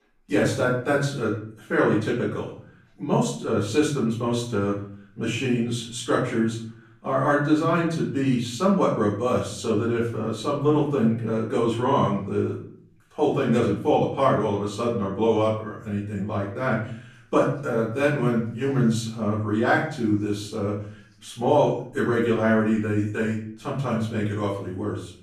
Yes, that that's a fairly typical. Most uh, systems, most uh, machines, structures are are designed to be somewhat robust, so that if uh, some little thing uh, goes wrong, the whole thing doesn't fall apart all of a sudden or blow up or anything like that. But uh, then, when humans uh, react to this uh, small irregularity, they they sometimes make it awfully worse.